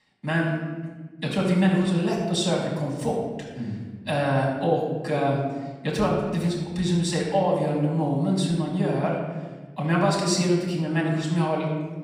Men jag tror att vi är människor är så lätt att söka komfort. Mm. Uh, och uh, Jag tror att det finns, precis som du säger, avgörande moments hur man gör. Om jag bara skulle se runt omkring mig människor som jag har